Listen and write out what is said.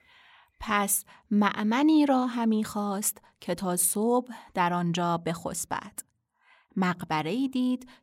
پس معمنی را همی خواست که تا صبح در آنجا بخسبد مقبره ای دید